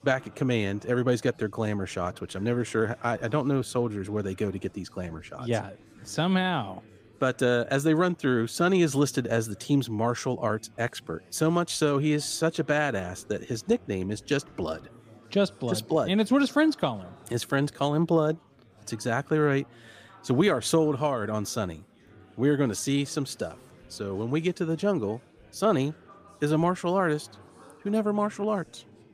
back at command everybody's got their glamour shots which i'm never sure i, I don't know soldiers where they go to get these glamour shots yeah somehow but uh, as they run through, Sonny is listed as the team's martial arts expert. So much so, he is such a badass that his nickname is just blood. Just blood. Just blood. And it's what his friends call him. His friends call him blood. That's exactly right. So we are sold hard on Sonny. We are going to see some stuff. So when we get to the jungle, Sonny is a martial artist who never martial arts.